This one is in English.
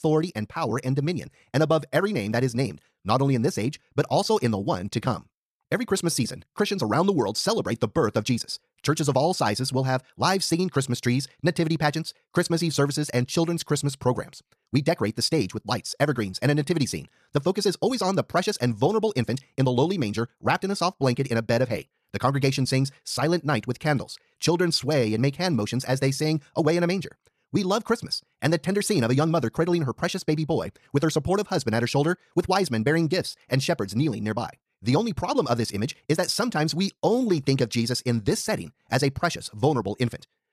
and power and dominion and above every name that is named not only in this age but also in the one to come every christmas season christians around the world celebrate the birth of jesus churches of all sizes will have live singing christmas trees nativity pageants christmas eve services and children's christmas programs we decorate the stage with lights, evergreens, and a nativity scene. The focus is always on the precious and vulnerable infant in the lowly manger, wrapped in a soft blanket in a bed of hay. The congregation sings Silent Night with candles. Children sway and make hand motions as they sing Away in a Manger. We love Christmas, and the tender scene of a young mother cradling her precious baby boy. With her supportive husband at her shoulder, with wise men bearing gifts and shepherds kneeling nearby. The only problem of this image is that sometimes we only think of Jesus in this setting as a precious, vulnerable infant.